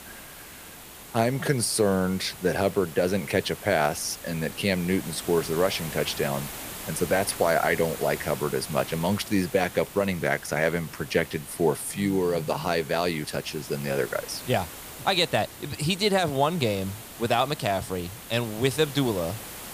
I'm concerned that Hubbard doesn't catch a pass and that Cam Newton scores the rushing touchdown, and so that's why I don't like Hubbard as much. Amongst these backup running backs, I have him projected for fewer of the high value touches than the other guys. Yeah, I get that. He did have one game without McCaffrey and with Abdullah.